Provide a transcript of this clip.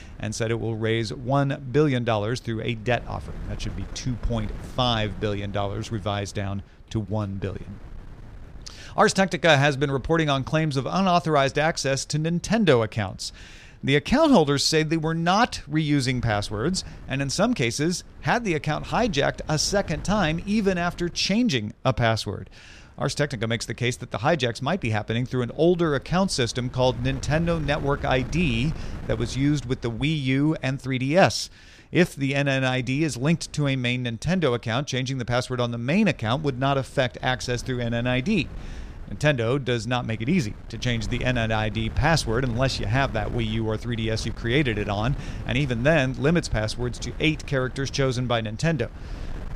and said it will raise $1 billion through a debt offering. That should be $2.5 billion revised down to 1 billion. Ars Technica has been reporting on claims of unauthorized access to Nintendo accounts. The account holders say they were not reusing passwords, and in some cases, had the account hijacked a second time even after changing a password. Ars Technica makes the case that the hijacks might be happening through an older account system called Nintendo Network ID that was used with the Wii U and 3DS. If the NNID is linked to a main Nintendo account, changing the password on the main account would not affect access through NNID. Nintendo does not make it easy to change the NNID password unless you have that Wii U or 3DS you created it on, and even then limits passwords to eight characters chosen by Nintendo.